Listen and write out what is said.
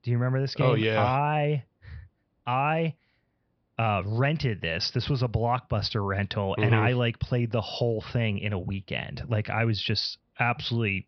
do you remember this game? Oh yeah, I, I, uh, rented this. This was a blockbuster rental, mm-hmm. and I like played the whole thing in a weekend. Like I was just absolutely